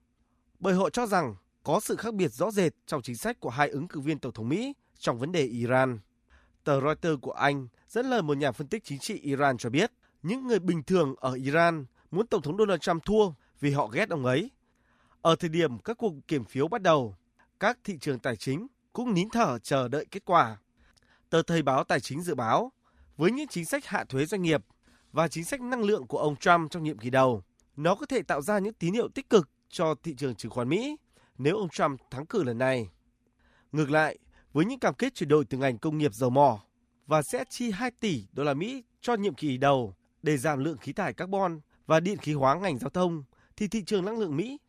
bởi họ cho rằng có sự khác biệt rõ rệt trong chính sách của hai ứng cử viên tổng thống mỹ trong vấn đề iran tờ reuters của anh dẫn lời một nhà phân tích chính trị iran cho biết những người bình thường ở iran muốn tổng thống donald trump thua vì họ ghét ông ấy ở thời điểm các cuộc kiểm phiếu bắt đầu các thị trường tài chính cũng nín thở chờ đợi kết quả tờ thời báo tài chính dự báo với những chính sách hạ thuế doanh nghiệp và chính sách năng lượng của ông Trump trong nhiệm kỳ đầu, nó có thể tạo ra những tín hiệu tích cực cho thị trường chứng khoán Mỹ nếu ông Trump thắng cử lần này. Ngược lại, với những cam kết chuyển đổi từ ngành công nghiệp dầu mỏ và sẽ chi 2 tỷ đô la Mỹ cho nhiệm kỳ đầu để giảm lượng khí thải carbon và điện khí hóa ngành giao thông thì thị trường năng lượng Mỹ